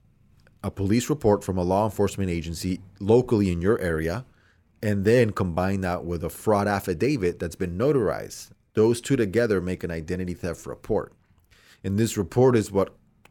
a police report from a law enforcement agency locally in your area, and then combine that with a fraud affidavit that's been notarized. Those two together make an identity theft report. And this report is what